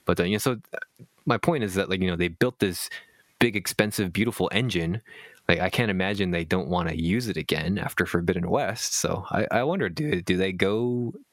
But then, you know, so my point is that, like, you know, they built this big, expensive, beautiful engine. Like, I can't imagine they don't want to use it again after Forbidden West. So I, I wonder, do, do they go